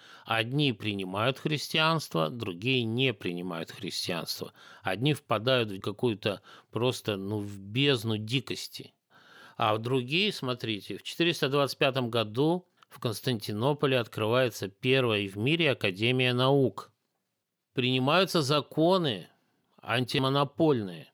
Одни принимают христианство, другие не принимают христианство. Одни впадают в какую-то просто ну, в бездну дикости. А в другие, смотрите, в 425 году в Константинополе открывается первая в мире Академия наук. Принимаются законы антимонопольные.